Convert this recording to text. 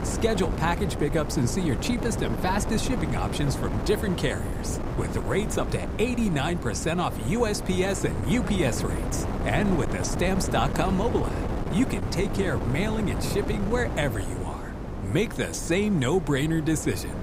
Schedule package pickups and see your cheapest and fastest shipping options from different carriers, with rates up to 89% off USPS and UPS rates, and with the Stamps.com mobile app. You can take care of mailing and shipping wherever you are. Make the same no brainer decision